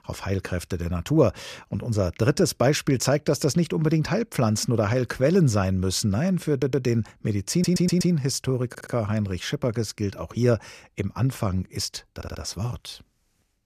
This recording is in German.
auf Heilkräfte der Natur. Und unser drittes Beispiel zeigt, dass das nicht unbedingt Heilpflanzen oder Heilquellen sein müssen. Nein, für den Medizinhistoriker Heinrich Schipperges gilt auch hier, im Anfang ist das Wort.